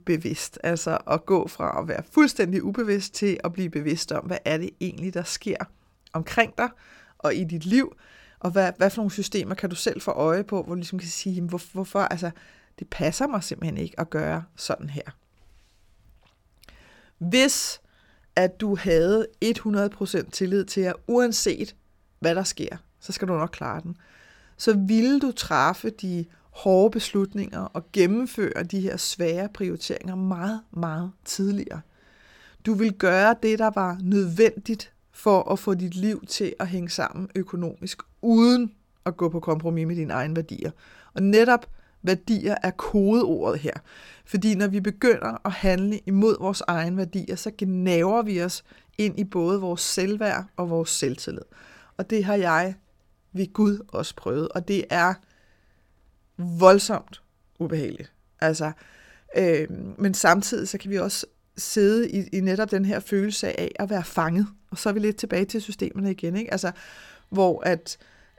bevidst, altså at gå fra at være fuldstændig ubevidst til at blive bevidst om, hvad er det egentlig, der sker omkring dig og i dit liv og hvad, hvad for nogle systemer kan du selv få øje på, hvor du ligesom kan sige hvorfor altså, det passer mig simpelthen ikke at gøre sådan her. Hvis at du havde 100% tillid til at uanset hvad der sker, så skal du nok klare den, så ville du træffe de hårde beslutninger og gennemføre de her svære prioriteringer meget, meget tidligere. Du vil gøre det der var nødvendigt for at få dit liv til at hænge sammen økonomisk, uden at gå på kompromis med dine egne værdier. Og netop værdier er kodeordet her. Fordi når vi begynder at handle imod vores egne værdier, så gnaver vi os ind i både vores selvværd og vores selvtillid. Og det har jeg ved Gud også prøvet. Og det er voldsomt ubehageligt. Altså, øh, men samtidig så kan vi også sidde i, i netop den her følelse af at være fanget. Og så er vi lidt tilbage til systemerne igen, ikke? Altså, hvor at,